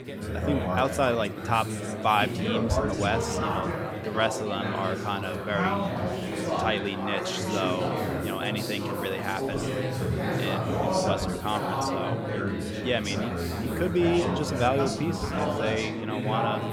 I think outside of like the top five teams in the west, you know the rest of them are kind of very tightly niched, so you know anything can really happen in in the western Conference, so yeah I mean he he could be just a valuable piece if they, you know, want to.